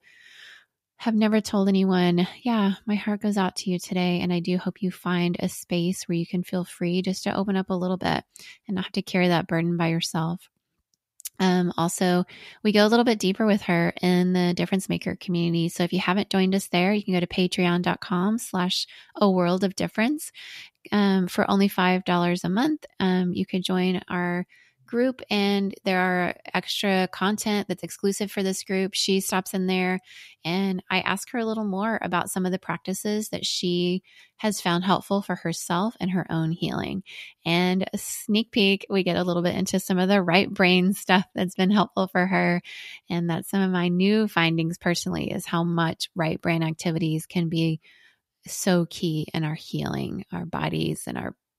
have never told anyone, yeah, my heart goes out to you today. And I do hope you find a space where you can feel free just to open up a little bit and not have to carry that burden by yourself. Um, also, we go a little bit deeper with her in the difference maker community. So if you haven't joined us there, you can go to patreon.com/slash a world of difference um for only five dollars a month. Um, you can join our Group and there are extra content that's exclusive for this group. She stops in there, and I ask her a little more about some of the practices that she has found helpful for herself and her own healing. And a sneak peek, we get a little bit into some of the right brain stuff that's been helpful for her, and that's some of my new findings personally is how much right brain activities can be so key in our healing, our bodies, and our